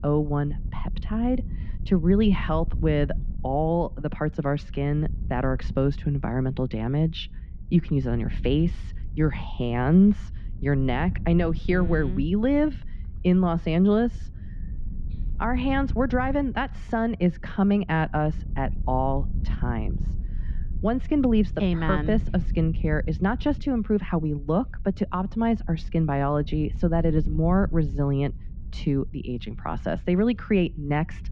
peptide to really help with all the parts of our skin that are exposed to environmental damage you can use it on your face, your hands, your neck. I know here mm-hmm. where we live in Los Angeles. Our hands, we're driving, that sun is coming at us at all times. One skin believes the Amen. purpose of skincare is not just to improve how we look, but to optimize our skin biology so that it is more resilient to the aging process. They really create next